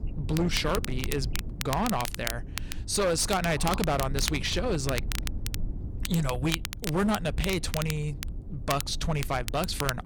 blue sharpie is gone off there. So as Scott and I talk about on this week's show is like, you know, we. We're not gonna pay twenty bucks, twenty-five bucks for an